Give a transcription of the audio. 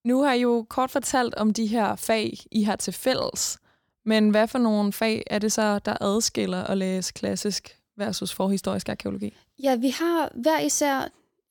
Nu har jeg jo kort fortalt om de her fag, I har til fælles. Men hvad for nogle fag er det så der adskiller at læse klassisk versus forhistorisk arkeologi? Ja, vi har hver især